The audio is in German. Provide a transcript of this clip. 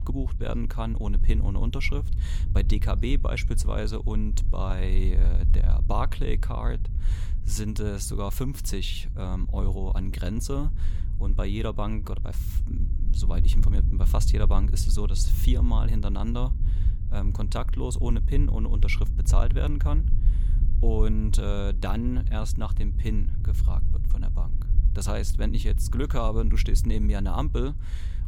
werden kann, ohne PIN, ohne Unterschrift. Bei DKB beispielsweise und bei äh, der Barclaycard sind es sogar 50 ähm, Euro an Grenze. Und bei jeder Bank oder bei soweit ich informiert bin, bei fast jeder Bank ist es so, dass viermal hintereinander äh, kontaktlos, ohne PIN, ohne Unterschrift bezahlt werden kann und äh, dann erst nach dem Pin gefragt wird von der Bank. Das heißt, wenn ich jetzt Glück habe und du stehst neben mir an der Ampel